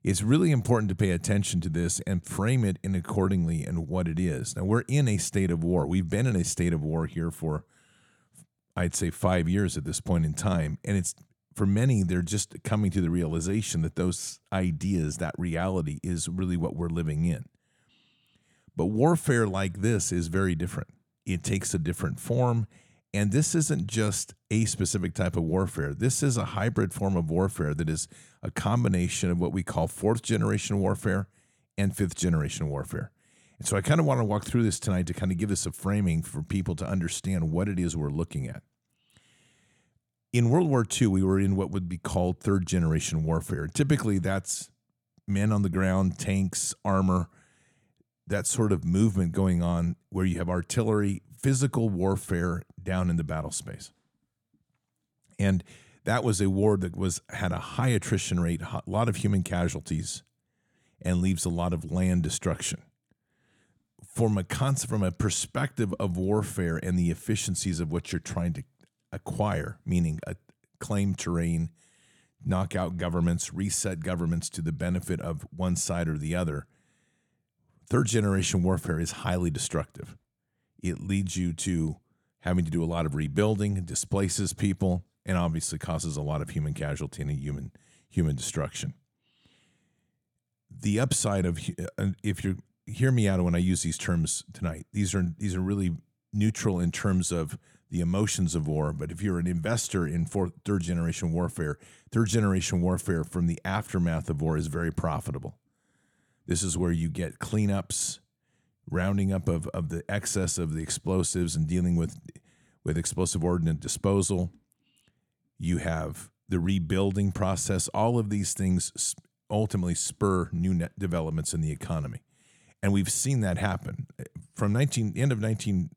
It's really important to pay attention to this and frame it in accordingly and what it is. Now, we're in a state of war. We've been in a state of war here for. I'd say five years at this point in time. And it's for many, they're just coming to the realization that those ideas, that reality is really what we're living in. But warfare like this is very different, it takes a different form. And this isn't just a specific type of warfare, this is a hybrid form of warfare that is a combination of what we call fourth generation warfare and fifth generation warfare. So, I kind of want to walk through this tonight to kind of give us a framing for people to understand what it is we're looking at. In World War II, we were in what would be called third generation warfare. Typically, that's men on the ground, tanks, armor, that sort of movement going on where you have artillery, physical warfare down in the battle space. And that was a war that was, had a high attrition rate, a lot of human casualties, and leaves a lot of land destruction. From a concept, from a perspective of warfare and the efficiencies of what you're trying to acquire meaning a claim terrain knock out governments reset governments to the benefit of one side or the other third generation warfare is highly destructive it leads you to having to do a lot of rebuilding displaces people and obviously causes a lot of human casualty and a human human destruction the upside of if you're hear me out when i use these terms tonight. These are, these are really neutral in terms of the emotions of war, but if you're an investor in third-generation warfare, third-generation warfare from the aftermath of war is very profitable. this is where you get cleanups, rounding up of, of the excess of the explosives and dealing with, with explosive ordnance disposal. you have the rebuilding process. all of these things ultimately spur new net developments in the economy. And we've seen that happen from the end of